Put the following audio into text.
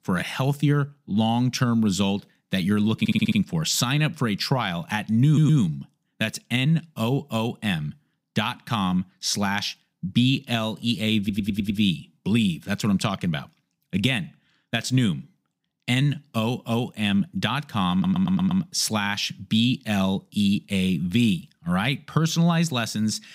for a healthier long-term result that you're looking for. Sign up for a trial at Noom. That's n-o-o-m dot com slash B-L-E-A-V. Believe. That's what I'm talking about. Again, that's noom. noo dot com slash B L E A V. All right. Personalized lessons